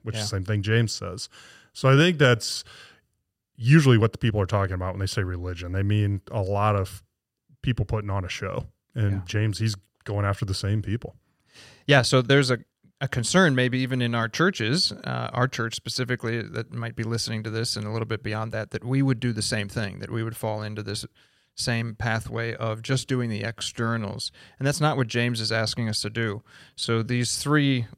yeah. is the same thing James says. So i think that's usually what the people are talking about when they say religion. They mean a lot of people putting on a show. And yeah. James he's going after the same people. Yeah, so there's a a concern maybe even in our churches, uh, our church specifically that might be listening to this and a little bit beyond that that we would do the same thing, that we would fall into this same pathway of just doing the externals and that's not what James is asking us to do so these three